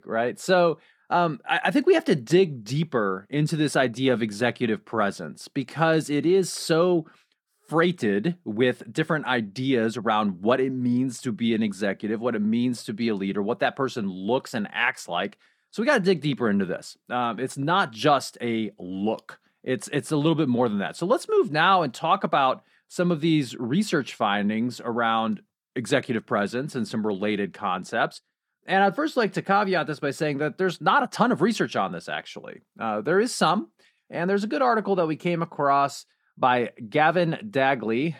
right? So um, I, I think we have to dig deeper into this idea of executive presence because it is so. Freighted with different ideas around what it means to be an executive, what it means to be a leader, what that person looks and acts like. So, we got to dig deeper into this. Um, it's not just a look, it's, it's a little bit more than that. So, let's move now and talk about some of these research findings around executive presence and some related concepts. And I'd first like to caveat this by saying that there's not a ton of research on this, actually. Uh, there is some, and there's a good article that we came across by Gavin Dagley